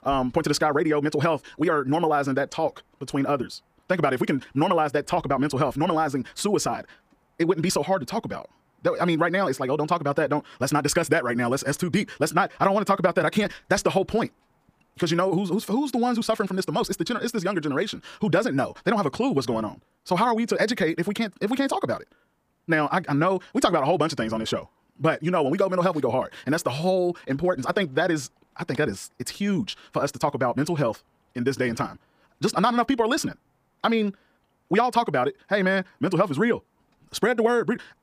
um, Point to the Sky Radio, mental health. We are normalizing that talk between others. Think about it. If we can normalize that talk about mental health, normalizing suicide, it wouldn't be so hard to talk about. That, I mean, right now it's like, oh, don't talk about that. Don't let's not discuss that right now. Let's that's too deep. Let's not, I don't want to talk about that. I can't. That's the whole point. Because you know who's who's who's the ones who's suffering from this the most? It's the gener- it's this younger generation who doesn't know. They don't have a clue what's going on. So how are we to educate if we can't, if we can't talk about it? Now, I, I know we talk about a whole bunch of things on this show, but you know, when we go mental health, we go hard, and that's the whole importance. I think that is I think that is it's huge for us to talk about mental health in this day and time. Just not enough people are listening. I mean, we all talk about it. Hey, man, mental health is real spread the word